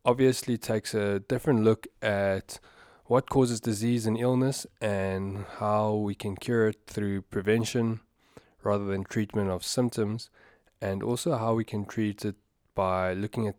obviously takes a different look at what causes disease and illness and how we can cure it through prevention rather than treatment of symptoms, and also how we can treat it by looking at